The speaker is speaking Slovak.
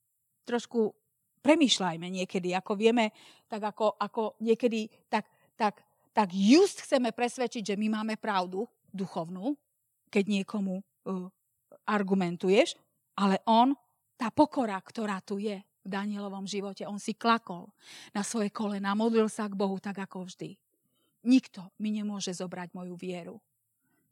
Trošku Premýšľajme niekedy, ako vieme, tak ako, ako niekedy tak, tak, tak just chceme presvedčiť, že my máme pravdu duchovnú, keď niekomu uh, argumentuješ, ale on, tá pokora, ktorá tu je v Danielovom živote, on si klakol na svoje kolena modlil sa k Bohu tak ako vždy. Nikto mi nemôže zobrať moju vieru.